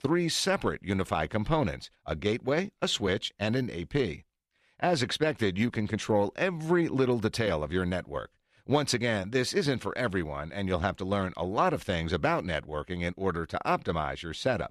separate UniFi components, a gateway, a switch, and an AP. As expected, you can control every little detail of your network. Once again, this isn't for everyone and you'll have to learn a lot of things about networking in order to optimize your